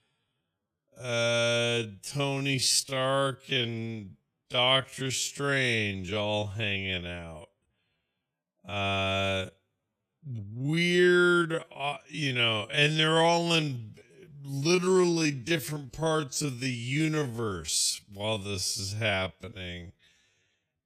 uh, Tony Stark, and Doctor Strange all hanging out. Uh, weird, you know, and they're all in literally different parts of the universe while this is happening